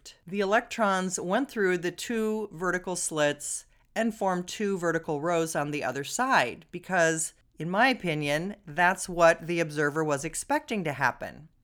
the electrons went through the two vertical slits and formed two vertical rows on the other side, because, in my opinion, that's what the observer was expecting to happen.